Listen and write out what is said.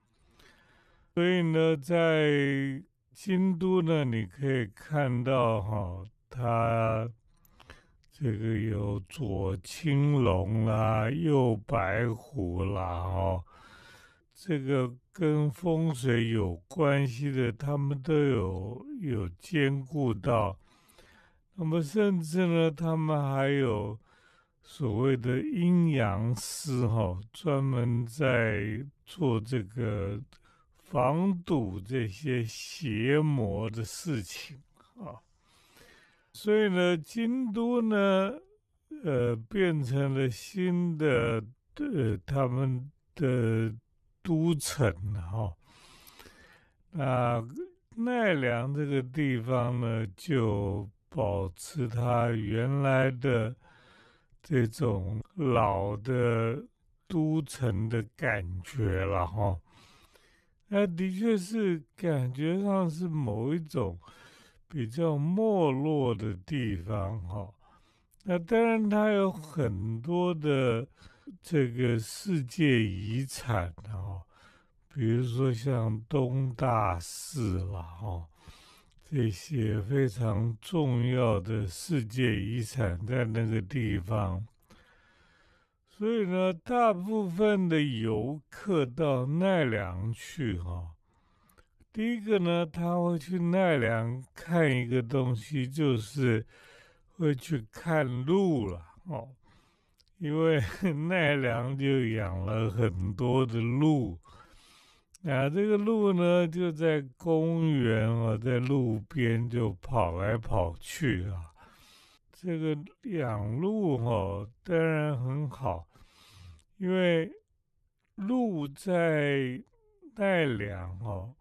所以呢，在京都呢，你可以看到哈、哦，它这个有左青龙啦，右白虎啦，哈、哦，这个跟风水有关系的，他们都有有兼顾到。那么，甚至呢，他们还有所谓的阴阳师哈、哦，专门在做这个防堵这些邪魔的事情啊、哦。所以呢，京都呢，呃，变成了新的呃他们的都城哈、哦。那奈良这个地方呢，就保持它原来的这种老的。都城的感觉了哈、哦，那的确是感觉上是某一种比较没落的地方哈、哦。那当然它有很多的这个世界遗产哦，比如说像东大寺了哈，这些非常重要的世界遗产在那个地方。所以呢，大部分的游客到奈良去哈、哦，第一个呢，他会去奈良看一个东西，就是会去看鹿了哈、哦，因为奈良就养了很多的鹿、啊，那这个鹿呢就在公园啊，在路边就跑来跑去啊。这个养鹿哈，当然很好，因为鹿在奈良哈